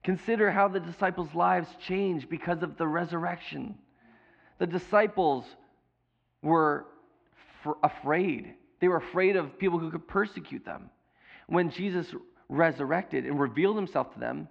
Consider how the disciples' lives changed because of the resurrection. The disciples were fr- afraid, they were afraid of people who could persecute them. When Jesus resurrected and revealed himself to them,